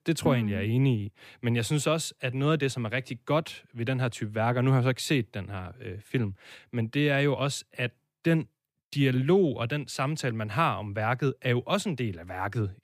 det tror jeg mm. egentlig, jeg er enig i. Men jeg synes også, at noget af det, som er rigtig godt ved den her type værker, nu har jeg så ikke set den her øh, film, men det er jo også, at den dialog og den samtale, man har om værket, er jo også en del af værket